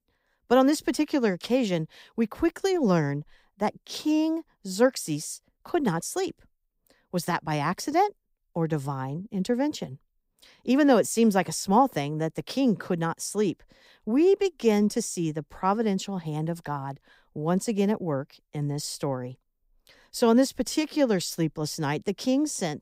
But on this particular occasion, we quickly learn that King Xerxes could not sleep. Was that by accident or divine intervention? Even though it seems like a small thing that the king could not sleep, we begin to see the providential hand of God once again at work in this story. So, on this particular sleepless night, the king sent